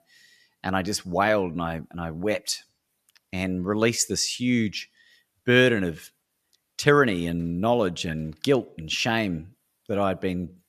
and I just wailed and I and I wept and released this huge burden of tyranny and knowledge and guilt and shame that I had been